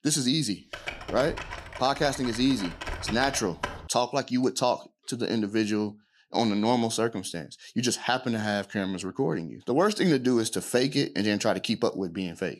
This is easy, right? Podcasting is easy, it's natural. Talk like you would talk to the individual on a normal circumstance. You just happen to have cameras recording you. The worst thing to do is to fake it and then try to keep up with being